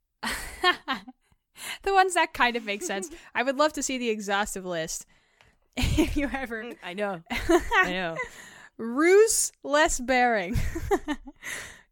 the ones that kind of make sense. I would love to see the exhaustive list. if you ever. I know. I know. Roos less bearing.